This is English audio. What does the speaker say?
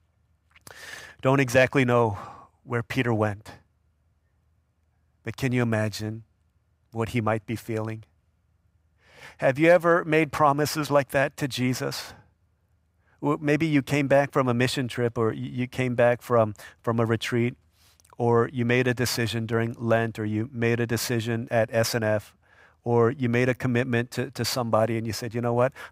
Don't exactly know where Peter went, but can you imagine what he might be feeling? Have you ever made promises like that to Jesus? Well, maybe you came back from a mission trip, or you came back from, from a retreat. Or you made a decision during Lent, or you made a decision at SNF, or you made a commitment to, to somebody and you said, you know what?